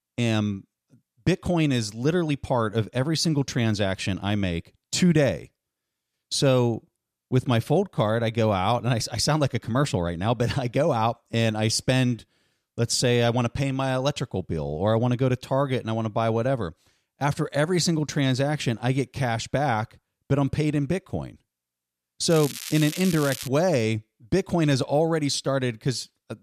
am bitcoin is literally part of every single transaction I make. Today. So, with my fold card, I go out and I, I sound like a commercial right now, but I go out and I spend, let's say I want to pay my electrical bill or I want to go to Target and I want to buy whatever. After every single transaction, I get cash back, but I'm paid in Bitcoin. So, in an indirect way, Bitcoin has already started